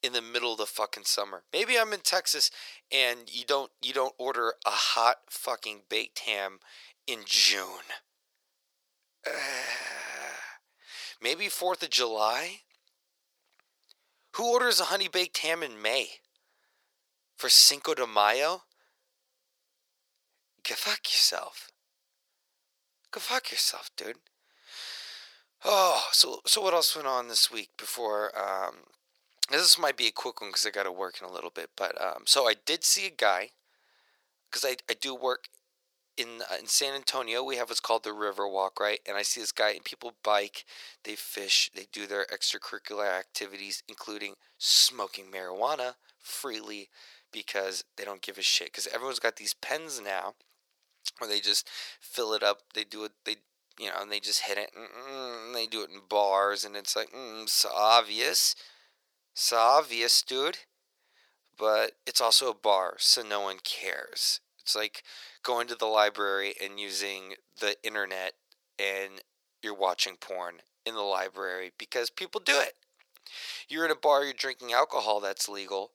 In the middle of the fucking summer. Maybe I'm in Texas, and you don't you don't order a hot fucking baked ham in June. Uh, maybe Fourth of July. Who orders a honey baked ham in May? For Cinco de Mayo. Go fuck yourself. Go fuck yourself, dude. Oh, so so what else went on this week before? Um, this might be a quick one because i got to work in a little bit but um, so i did see a guy because I, I do work in uh, in san antonio we have what's called the river walk right and i see this guy and people bike they fish they do their extracurricular activities including smoking marijuana freely because they don't give a shit because everyone's got these pens now where they just fill it up they do it they you know and they just hit it and, and they do it in bars and it's like mm so obvious so obvious, dude. But it's also a bar, so no one cares. It's like going to the library and using the internet and you're watching porn in the library because people do it. You're in a bar, you're drinking alcohol that's legal.